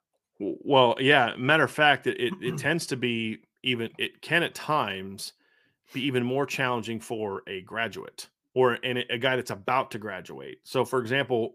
well yeah matter of fact it, it tends to be even it can at times be even more challenging for a graduate or in a, a guy that's about to graduate so for example